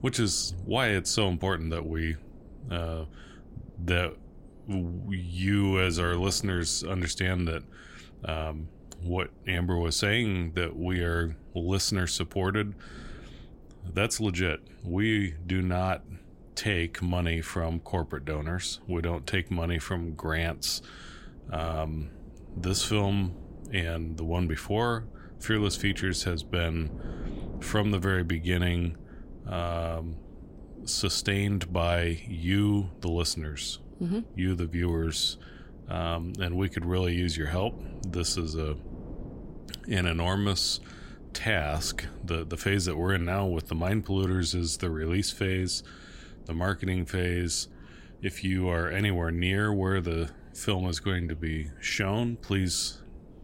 which is why it's so important that we, uh, that w- you as our listeners understand that, um, what Amber was saying, that we are listener supported, that's legit. We do not take money from corporate donors, we don't take money from grants. Um, this film and the one before Fearless Features has been from the very beginning. Um, sustained by you the listeners mm-hmm. you the viewers um, and we could really use your help this is a an enormous task the the phase that we're in now with the mind polluters is the release phase the marketing phase if you are anywhere near where the film is going to be shown please